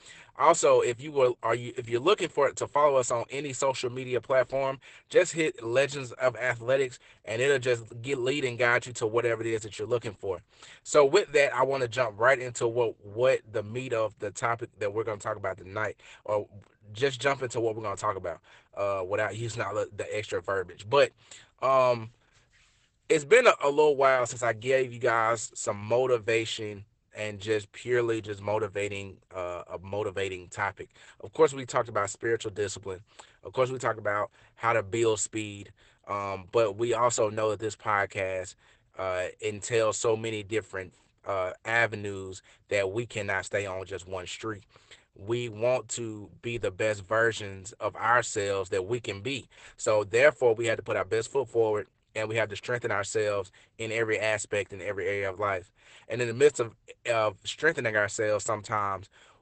also if you were are you if you're looking for it to follow us on any social media platform just hit legends of athletics and it'll just get lead and guide you to whatever it is that you're looking for so with that i want to jump right into what what the meat of the topic that we're going to talk about tonight or just jump into what we're going to talk about uh, without using all the, the extra verbiage but um it's been a little while since I gave you guys some motivation and just purely just motivating uh, a motivating topic. Of course, we talked about spiritual discipline. Of course, we talked about how to build speed. Um, but we also know that this podcast uh, entails so many different uh, avenues that we cannot stay on just one street. We want to be the best versions of ourselves that we can be. So, therefore, we had to put our best foot forward. And we have to strengthen ourselves in every aspect, in every area of life. And in the midst of of strengthening ourselves, sometimes